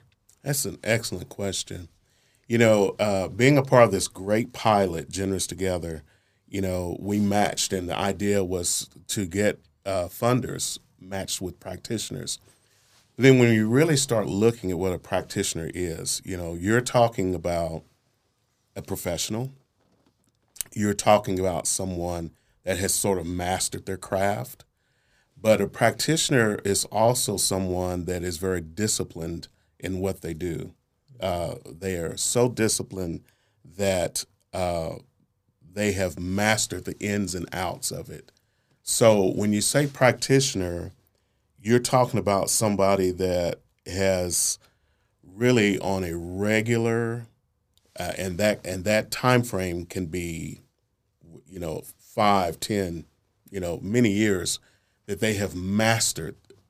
That's an excellent question. You know, uh, being a part of this great pilot, Generous Together, you know, we matched, and the idea was to get uh, funders matched with practitioners but then when you really start looking at what a practitioner is you know you're talking about a professional you're talking about someone that has sort of mastered their craft but a practitioner is also someone that is very disciplined in what they do uh, they are so disciplined that uh, they have mastered the ins and outs of it so when you say practitioner, you're talking about somebody that has really on a regular uh, and that and that time frame can be, you know, five, 10, you know, many years that they have mastered